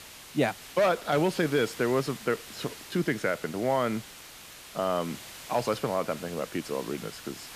yeah, but I will say this: there was a there, so two things happened. One, um, also, I spent a lot of time thinking about pizza while reading this because